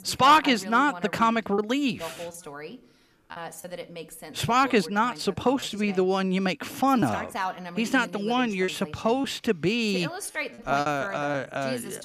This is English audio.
Spock is not the comic relief. Spock is not supposed to be the one you make fun of. He's not the one you're supposed to be uh, uh, uh,